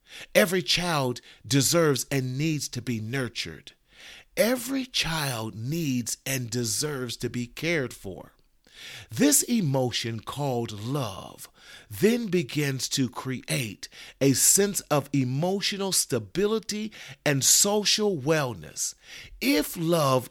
Every child deserves and needs to be nurtured. Every child needs and deserves to be cared for. This emotion called love then begins to create a sense of emotional stability and social wellness if love